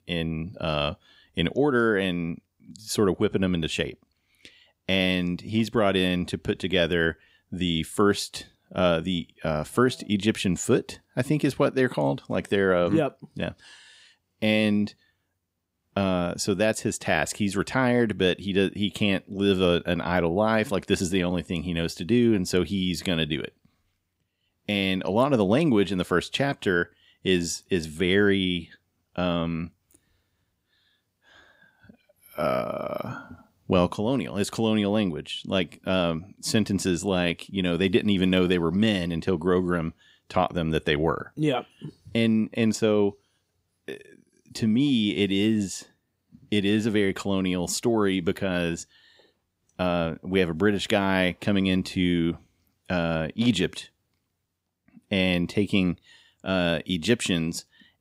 in, uh, in order and sort of whipping them into shape and he's brought in to put together the first uh, the uh, first Egyptian foot I think is what they're called like they're uh, yep yeah and uh, so that's his task He's retired but he does, he can't live a, an idle life like this is the only thing he knows to do and so he's gonna do it and a lot of the language in the first chapter, is is very um, uh, well colonial. It's colonial language, like um, sentences like you know they didn't even know they were men until Grogram taught them that they were. Yeah, and and so to me, it is it is a very colonial story because uh, we have a British guy coming into uh, Egypt and taking. Uh, Egyptians